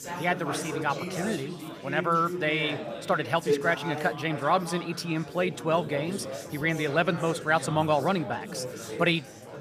he had the receiving opportunity whenever they started healthy scratching and cut James Robinson. ETM played 12 games; he ran the 11th most routes among all running backs, but he.